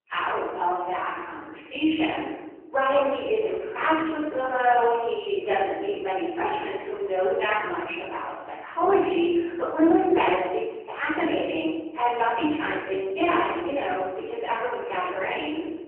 out of that conversation. Riley is impressed with Willow. He doesn't meet many freshmen who know that much about psychology, but Willow says it's fascinating. And Buffy chimes in, yeah, you know, because everyone's got a brain.